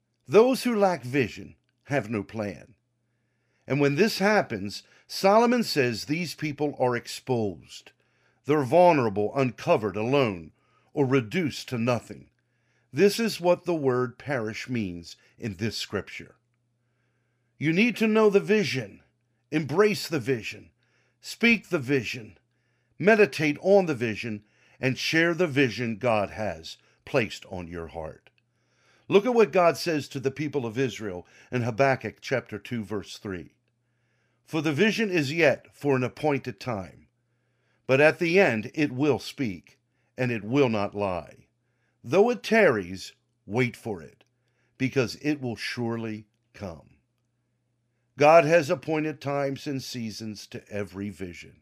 Those who lack vision have no plan. And when this happens, Solomon says these people are exposed. They're vulnerable, uncovered, alone, or reduced to nothing. This is what the word perish means in this scripture. You need to know the vision, embrace the vision, speak the vision, meditate on the vision and share the vision god has placed on your heart look at what god says to the people of israel in habakkuk chapter 2 verse 3 for the vision is yet for an appointed time but at the end it will speak and it will not lie though it tarries wait for it because it will surely come god has appointed times and seasons to every vision